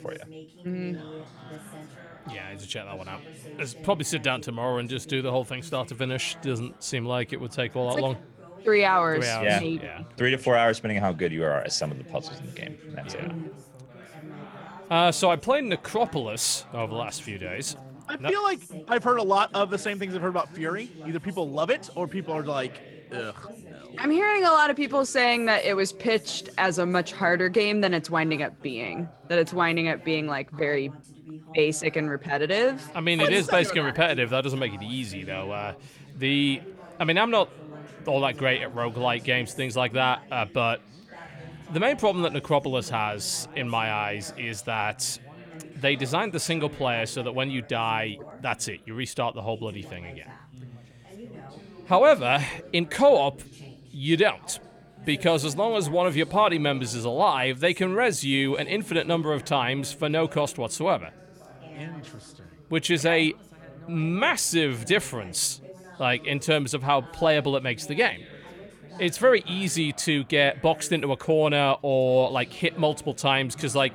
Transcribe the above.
for you. Mm-hmm. Yeah. yeah, I need to check that one out. let probably sit down tomorrow and just do the whole thing start to finish. Doesn't seem like it would take all it's that like- long. Three hours, Three hours. Yeah. Yeah. Maybe. yeah. Three to four hours, depending on how good you are at some of the puzzles in the game. That's yeah. it. Mm-hmm. Uh, so I played Necropolis over the last few days. I and feel that- like I've heard a lot of the same things I've heard about Fury. Either people love it or people are like, "Ugh, no." I'm hearing a lot of people saying that it was pitched as a much harder game than it's winding up being. That it's winding up being like very basic and repetitive. I mean, I it is basic and that. repetitive. That doesn't make it easy though. Uh, the, I mean, I'm not. All that great at roguelike games, things like that. Uh, but the main problem that Necropolis has, in my eyes, is that they designed the single player so that when you die, that's it. You restart the whole bloody thing again. Mm. However, in co op, you don't. Because as long as one of your party members is alive, they can res you an infinite number of times for no cost whatsoever. Interesting. Which is yeah. a massive difference. Like in terms of how playable it makes the game. It's very easy to get boxed into a corner or like hit multiple times, because